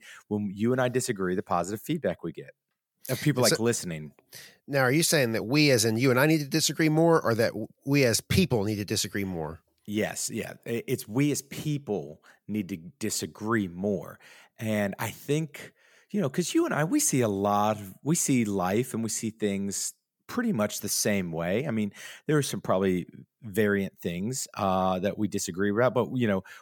when you and I disagree, the positive feedback we get of people so, like listening. Now, are you saying that we as in you and I need to disagree more or that we as people need to disagree more? Yes. Yeah. It's we as people need to disagree more. And I think, you know, because you and I, we see a lot, of, we see life and we see things. Pretty much the same way. I mean, there are some probably variant things uh, that we disagree about, but you know,